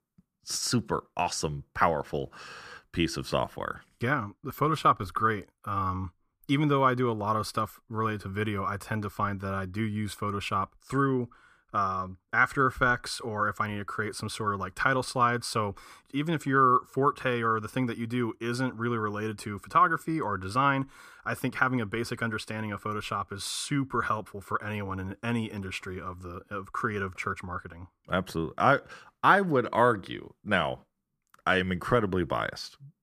Super awesome, powerful piece of software. Yeah, the Photoshop is great. Um, even though I do a lot of stuff related to video, I tend to find that I do use Photoshop through. Um, After Effects, or if I need to create some sort of like title slides. So even if your forte or the thing that you do isn't really related to photography or design, I think having a basic understanding of Photoshop is super helpful for anyone in any industry of the of creative church marketing. Absolutely, I I would argue now. I am incredibly biased